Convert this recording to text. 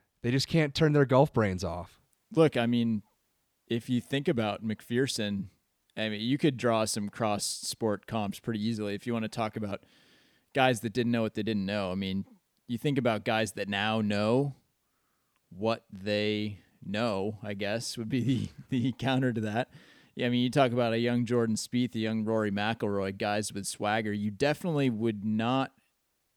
They just can't turn their golf brains off. Look, I mean, if you think about McPherson. I mean, you could draw some cross-sport comps pretty easily if you want to talk about guys that didn't know what they didn't know. I mean, you think about guys that now know what they know. I guess would be the, the counter to that. Yeah, I mean, you talk about a young Jordan Spieth, a young Rory McIlroy, guys with swagger. You definitely would not,